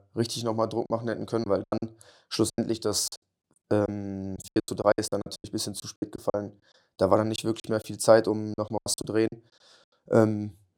richtig noch mal druck machen hätten können weil dann schlussendlich das vier ähm, zu drei ist dann natürlich ein bisschen zu spät gefallen da war dann nicht wirklich mehr viel zeit um noch mal was zu drehen ähm,